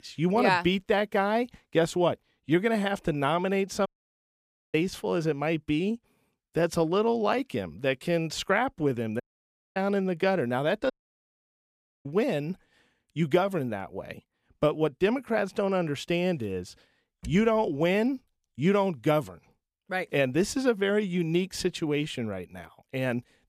You want to yeah. beat that guy? Guess what? You're going to have to nominate somebody, distasteful as it might be, that's a little like him, that can scrap with him, that down in the gutter. Now, that doesn't win, you govern that way. But what Democrats don't understand is you don't win, you don't govern. Right. And this is a very unique situation right now. And